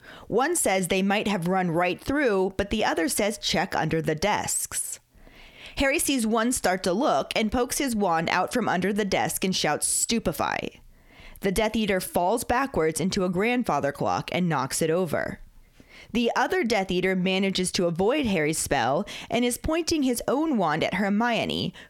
One says they might have run right through, but the other says check under the desks. Harry sees one start to look and pokes his wand out from under the desk and shouts stupefy. The death eater falls backwards into a grandfather clock and knocks it over. The other death eater manages to avoid Harry's spell and is pointing his own wand at Hermione,